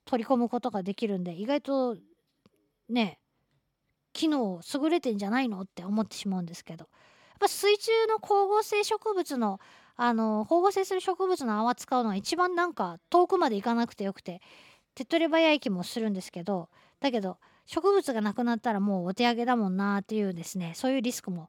取り込むことができるんで意外とね機能優れてんじゃないのって思ってしまうんですけど。やっぱ水中のの植物のあの保護性する植物の泡使うのは一番なんか遠くまで行かなくてよくて手っ取り早い気もするんですけどだけど植物がなくなったらもうお手上げだもんなーっていうですねそういうリスクも